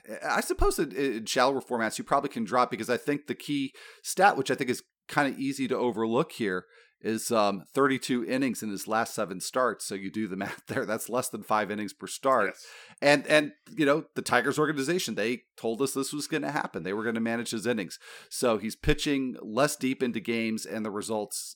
I suppose in, in shallower formats you probably can drop because I think the key stat, which I think is kind of easy to overlook here. Is um thirty two innings in his last seven starts, so you do the math there. That's less than five innings per start, yes. and and you know the Tigers organization they told us this was going to happen. They were going to manage his innings, so he's pitching less deep into games, and the results